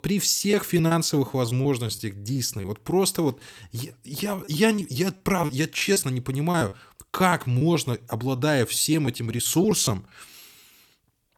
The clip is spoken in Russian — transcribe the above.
при всех финансовых возможностях Дисней, вот просто вот я я я не, я, я, правда, я честно не понимаю, как можно обладая всем этим ресурсом